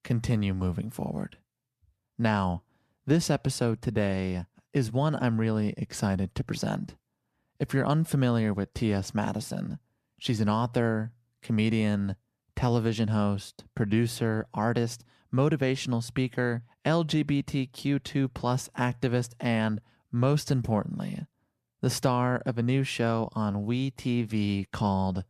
continue moving forward. Now, this episode today is one I'm really excited to present. If you're unfamiliar with TS Madison, she's an author, comedian, television host, producer, artist, motivational speaker, LGBTQ two plus activist, and most importantly, the star of a new show on Wii TV called